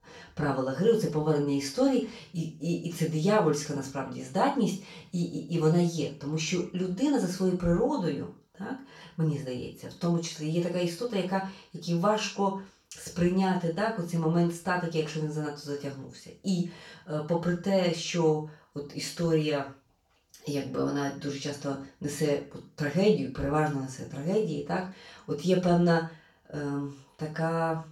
правила гри, це повернення історії, і, і, і це диявольська насправді здатність, і, і, і вона є. Тому що людина за своєю природою, так, мені здається, в тому числі є така істота, якій важко сприйняти у цей момент статики, якщо він занадто затягнувся. І попри те, що от історія, якби вона дуже часто несе трагедію, переважно несе трагедії, так, от є певна ем, така.